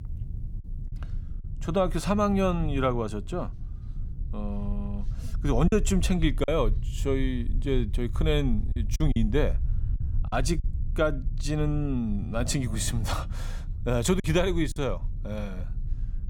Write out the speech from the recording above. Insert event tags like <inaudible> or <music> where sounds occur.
초등학교 3학년이라고 하셨죠? 어, 그래서 언제쯤 챙길까요? 저희 이제 저희 큰애는 중2인데 아직 까지는 안 챙기고 있습니다. <laughs> 네, 저도 기다리고 있어요. 네.